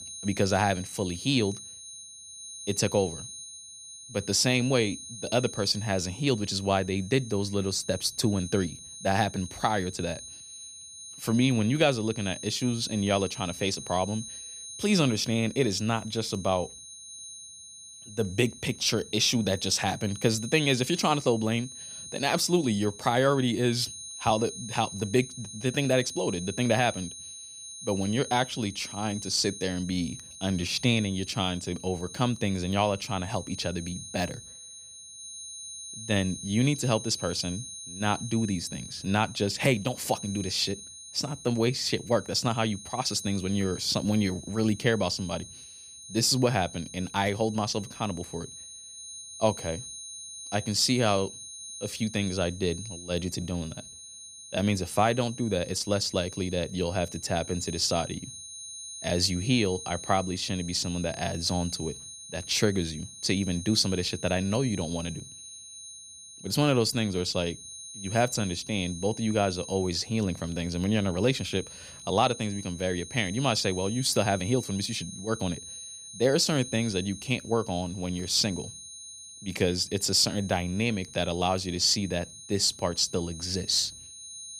because I haven't fully healed, it took over. But the same way, the other person hasn't healed, which is why they did those little steps two and three that happened prior to that. For me, when you guys are looking at issues and y'all are trying to face a problem, please understand it is not just about the big picture issue that just happened cuz the thing is if you're trying to throw blame then absolutely your priority is how the how the big the thing that exploded the thing that happened but when you're actually trying to sit there and be understanding you're trying to overcome things and y'all are trying to help each other be better then you need to help this person not do these things not just hey don't fucking do this shit it's not the way shit work that's not how you process things when you're some, when you really care about somebody this is what happened, and I hold myself accountable for it. Okay, I can see how a few things I did led you to doing that. That means if I don't do that, it's less likely that you'll have to tap into this side of you. As you heal, I probably shouldn't be someone that adds on to it, that triggers you to even do some of the shit that I know you don't wanna do. But it's one of those things where it's like, you have to understand both of you guys are always healing from things. And when you're in a relationship, a lot of things become very apparent. You might say, well, you still haven't healed from this, you should work on it. There are certain things that you can't work on when you're single because it's a certain dynamic that allows you to see that this part still exists.